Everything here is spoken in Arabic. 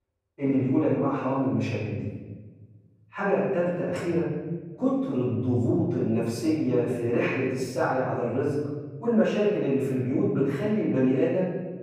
اللي بيقول يا جماعه حرام المشاهد دي حاجه ثالثه اخيره كتر الضغوط النفسية في رحلة السعي على الرزق والمشاكل اللي في البيوت بتخلي البني آدم